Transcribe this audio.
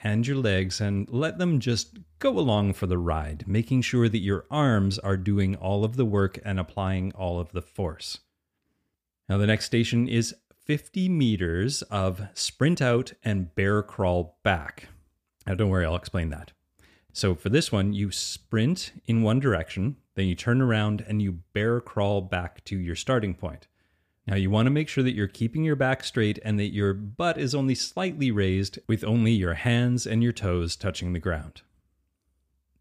and your legs and let them just go along for the ride, making sure that your arms are doing all of the work and applying all of the force. Now, the next station is 50 meters of sprint out and bear crawl back. Now, don't worry, I'll explain that. So, for this one, you sprint in one direction, then you turn around and you bear crawl back to your starting point. Now, you want to make sure that you're keeping your back straight and that your butt is only slightly raised with only your hands and your toes touching the ground.